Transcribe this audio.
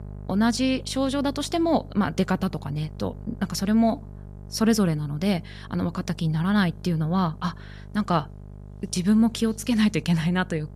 、同じ症状だとしても、まあ出方とかね、と、なんかそれもそれぞれなので、あの分かった気にならないっていうのは、あ、なんか自分も気をつけないといけないなという